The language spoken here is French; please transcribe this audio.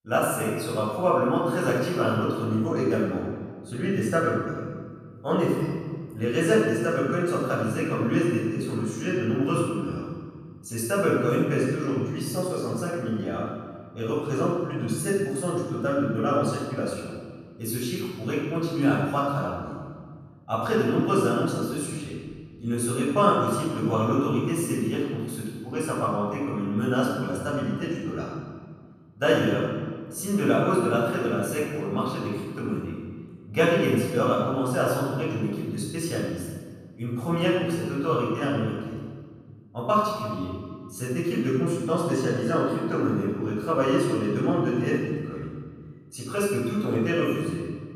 La SEC sera probablement très active à un autre niveau également, celui des stablecoins. En effet, les réserves des stablecoins centralisés comme l'USDT sont le sujet de nombreuses rumeurs. Ces stablecoins pèsent aujourd'hui 165 milliards et représentent plus de 7 du total de dollars en circulation et ce chiffre pourrait continuer à croître à l'avenir. Après de nombreuses annonces à ce sujet, il ne serait pas impossible de voir l'autorité sévir contre ce qui pourrait s'apparenter comme une menace pour la stabilité du dollar. D'ailleurs, signe de la hausse de l'attrait de la SEC pour le marché des cryptomonnaies, Gary Gensler a commencé à s'entourer d'une équipe de spécialistes, une première pour cette autorité américaine. En particulier, cette équipe de consultants spécialisés en crypto-monnaie pourrait travailler sur les demandes d'ETF Bitcoin. Si presque toutes ont été refusées,